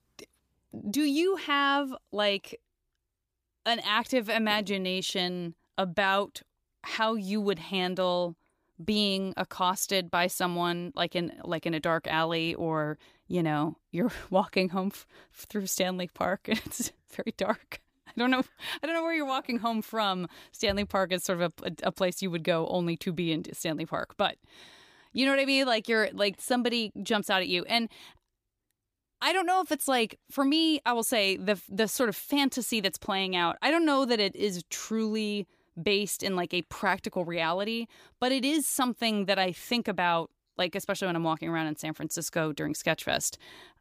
do you have like an active imagination about how you would handle being accosted by someone like in like in a dark alley or you know you're walking home f- through Stanley Park and it's very dark i don't know i don't know where you're walking home from stanley park is sort of a, a a place you would go only to be in stanley park but you know what i mean like you're like somebody jumps out at you and i don't know if it's like for me i will say the the sort of fantasy that's playing out i don't know that it is truly Based in like a practical reality, but it is something that I think about, like especially when I'm walking around in San Francisco during Sketchfest,